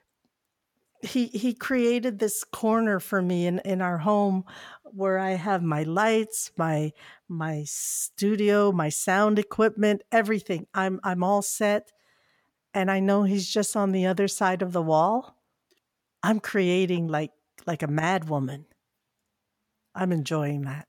he, he created this corner for me in, in our home where I have my lights, my my studio, my sound equipment, everything. I'm I'm all set. And I know he's just on the other side of the wall. I'm creating like like a mad woman. I'm enjoying that.